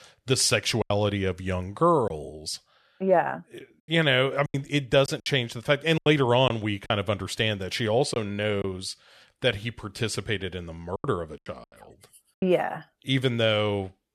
the sexuality of young girls. Yeah. You know, I mean, it doesn't change the fact. And later on, we kind of understand that she also knows that he participated in the murder of a child. Yeah. Even though